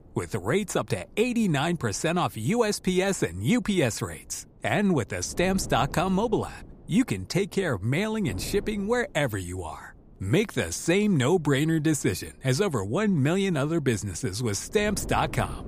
with rates up to 89% off USPS and UPS rates. And with the stamps.com mobile app, you can take care of mailing and shipping wherever you are. Make the same no-brainer decision as over 1 million other businesses with stamps.com.